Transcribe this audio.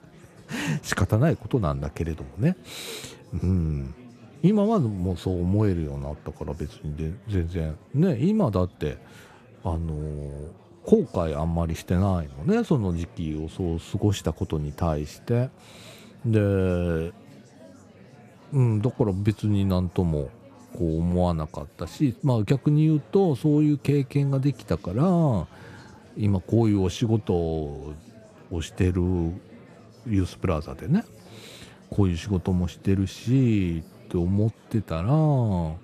仕方ないことなんだけれどもねうーん。今はもうそう思えるようになったから別に全然ね今だって後悔あんまりしてないのねその時期をそう過ごしたことに対してでだから別に何ともこう思わなかったしまあ逆に言うとそういう経験ができたから今こういうお仕事をしてるユースプラザでねこういう仕事もしてるし。と思ってたら